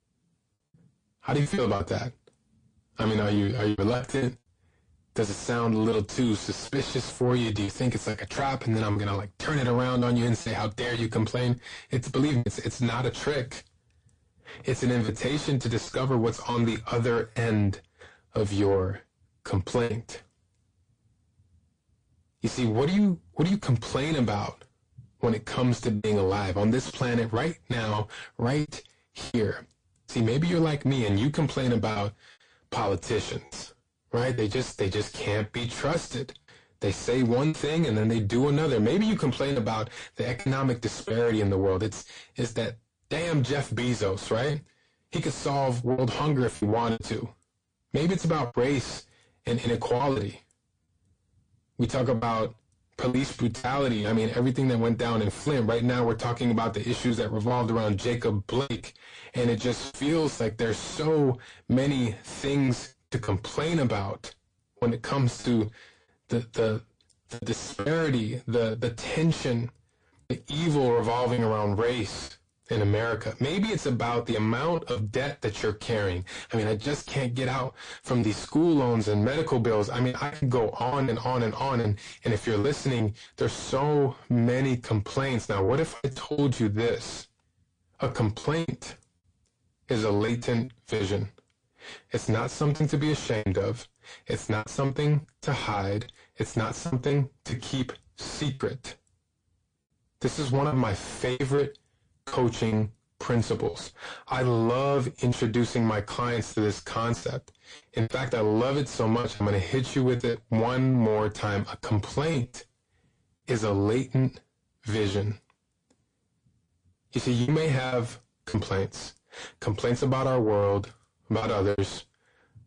how do you feel about that i mean are you are you reluctant does it sound a little too suspicious for you do you think it's like a trap and then i'm gonna like turn it around on you and say how dare you complain it's believe me it's, it's not a trick it's an invitation to discover what's on the other end of your complaint. You see, what do you what do you complain about when it comes to being alive on this planet right now, right here? See, maybe you're like me and you complain about politicians, right? They just they just can't be trusted. They say one thing and then they do another. Maybe you complain about the economic disparity in the world. It's is that damn jeff bezos right he could solve world hunger if he wanted to maybe it's about race and inequality we talk about police brutality i mean everything that went down in flint right now we're talking about the issues that revolved around jacob blake and it just feels like there's so many things to complain about when it comes to the, the, the disparity the, the tension the evil revolving around race in America. Maybe it's about the amount of debt that you're carrying. I mean, I just can't get out from these school loans and medical bills. I mean, I could go on and on and on. And, and if you're listening, there's so many complaints. Now, what if I told you this? A complaint is a latent vision. It's not something to be ashamed of. It's not something to hide. It's not something to keep secret. This is one of my favorite. Coaching principles. I love introducing my clients to this concept. In fact, I love it so much. I'm going to hit you with it one more time. A complaint is a latent vision. You see, you may have complaints, complaints about our world, about others,